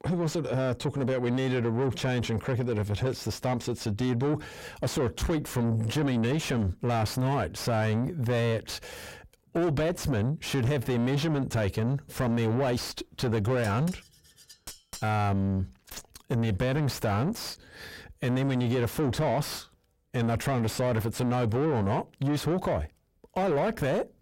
who was it uh, talking about we needed a rule change in cricket that if it hits the stumps, it's a dead ball? I saw a tweet from Jimmy Neesham last night saying that all batsmen should have their measurement taken from their waist to the ground um, in their batting stance. And then when you get a full toss and they try and decide if it's a no ball or not, use Hawkeye. I like that.